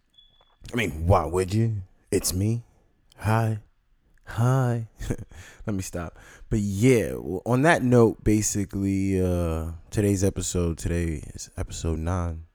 I mean why would you? it's me? Hi, hi. Let me stop. But yeah, well, on that note, basically, uh, today's episode today is episode